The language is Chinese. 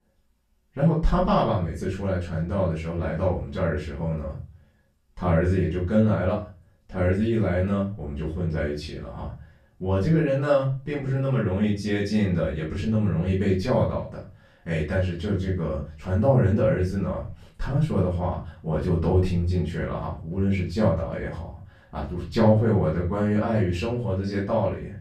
然后他爸爸每次出来传道的时候，来到我们这儿的时候呢，他儿子也就跟来了。他儿子一来呢，我们就混在一起了哈。我这个人呢，并不是那么容易接近的，也不是那么容易被教导的。哎，但是就这个传道人的儿子呢，他说的话我就都听进去了哈。无论是教导也好啊，就教会我的关于爱与生活的这些道理